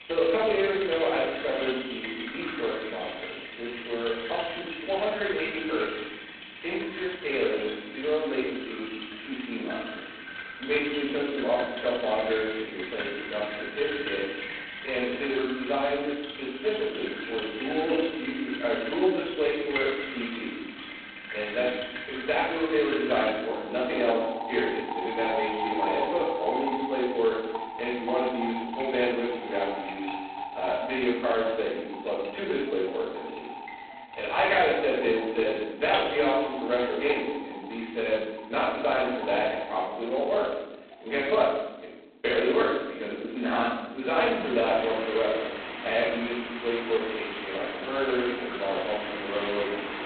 So a couple of years ago, I discovered the works monitors, which were up to 480 Hertz integer scaling, zero latency PC monitors. You basically took some off-the-shelf monitors and you replaced the guts with his kit and they were designed specifically for dual dv or dual display port PCs and that's exactly what they were designed for nothing else period they didn't have an hdmi input only display port and if you wanted to use the full bandwidth you would have to use uh, video cards that you could plug two display ports into and i kind of stepped in and said that would be awesome for retro gaming and z said it's not designed for that it probably won't work and guess what barely worked because it was not designed for that whatsoever. I had to use DisplayPort to HDMI converters. There was a lot of bumps in the road.